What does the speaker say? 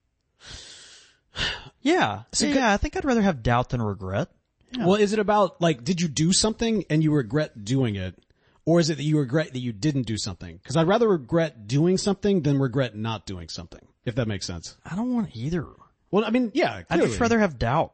Yeah. So, yeah, could, I think I'd rather have doubt than regret. Yeah. Well, is it about like did you do something and you regret doing it or is it that you regret that you didn't do something? Cuz I'd rather regret doing something than regret not doing something, if that makes sense. I don't want either. Well, I mean, yeah, I'd rather have doubt.